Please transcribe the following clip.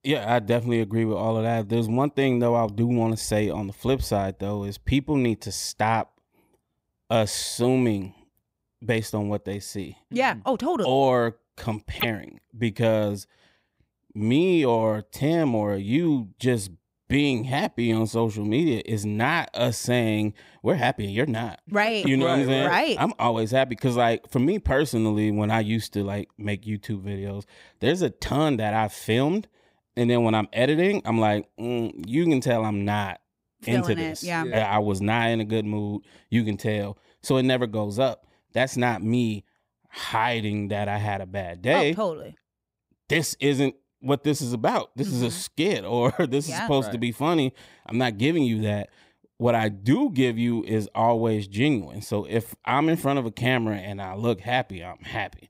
Yeah, I definitely agree with all of that. There's one thing though I do want to say on the flip side though, is people need to stop assuming based on what they see. Yeah, oh, totally. Or comparing because me or tim or you just being happy on social media is not a saying we're happy you're not right you know right, what i'm saying right i'm always happy because like for me personally when i used to like make youtube videos there's a ton that i filmed and then when i'm editing i'm like mm, you can tell i'm not Feeling into this it, yeah i was not in a good mood you can tell so it never goes up that's not me hiding that i had a bad day oh, totally this isn't what this is about this mm-hmm. is a skit or this yeah, is supposed right. to be funny i'm not giving you that what i do give you is always genuine so if i'm in front of a camera and i look happy i'm happy